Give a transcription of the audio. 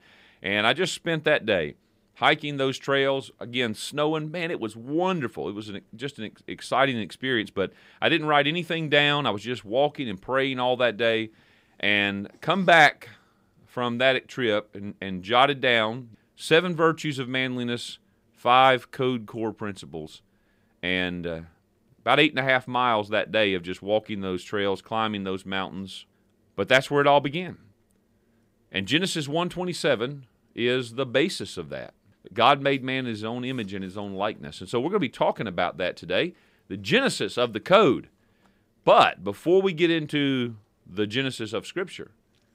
And I just spent that day hiking those trails, again, snowing. Man, it was wonderful. It was just an exciting experience. But I didn't write anything down. I was just walking and praying all that day and come back from that trip and, and jotted down seven virtues of manliness five code core principles and uh, about eight and a half miles that day of just walking those trails climbing those mountains but that's where it all began and genesis one twenty seven is the basis of that god made man his own image and his own likeness and so we're going to be talking about that today the genesis of the code but before we get into the genesis of scripture